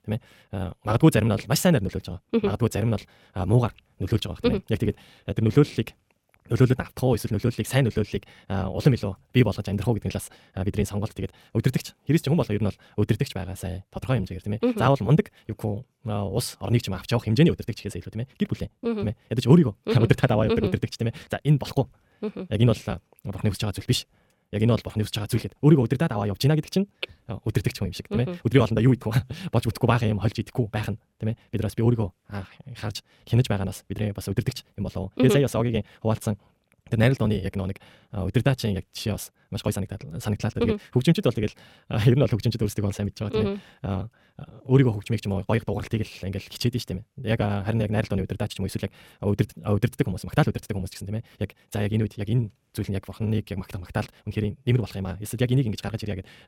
тийм ээ. Магадгүй зарим нь бол маш сайнаар нөлөөлж байгаа. Магадгүй зарим нь бол муугар нөлөөлж байгаа баг тийм ээ. Яг тэгээд тэр нөлөөллийг нөлөөлөлтөн автхов эсвэл нөлөөллийг сайн нөлөөллийг а улам илүү би болгож амьдрах уу гэдгээр бас бидрийн сонголт тэгээд өдөртөгч хэрэв чи хүн болгоё ер нь ол өдөртөгч байгаасай тодорхой юмжээгээр тийм ээ заавал мундаг юук уу ус орныгч юм авч явах хэмжээний өдөртөгч ихээс илүү тийм ээ гэр бүлээ тийм ээ ядаж өөрийгөө га өдөрт таад аваа явуудаг өдөртөгч тийм ээ за энэ болохгүй яг энэ бол бурхны хүсж байгаа зүйл биш Яг энэ бол бурхны үсэж байгаа зүйл гэдээ өөрийгөө өдөрдaad аваа яв чина гэдэг чинь өдөртөгч юм шиг тийм ээ өдрийн өөлдө яа их дөхө болж бүтэхгүй баах юм холж идэхгүй байх нь тийм ээ бидрэс би өөрийгөө аа харж хянах байгаа нь бас бидрэе бас өдөртөгч юм болоо тэр mm -hmm. сая осгийн хуваалцсан тэр найрал дөний яг нэг өдөрда чинь яг жишээ бас маш гойсаник таатал саналтлаа л mm -hmm. да тэгээд хөгжимчд бол тэгээд ер нь ол, бол хөгжимчд өөрсдөө гол сайн мэдж байгаа тийм ээ. Аа өөригөө хөгжмэйг ч юм уу гоё дуугарлыг л ингээл хичээдэж шээ тийм ээ. Яг харин яг найралд оны өдр даач ч юм уу эсвэл яг өдр өдртдэг хүмүүс, магтаал өдртдэг хүмүүс ч гэсэн тийм ээ. Яг за яг энэ үед яг энэ зүйл нь яг бурхныг яг магтаг магтаалт үнхээр нь нэмэр болох юм аа. Эсвэл яг энийг ингэж гаргаж ирэя гэт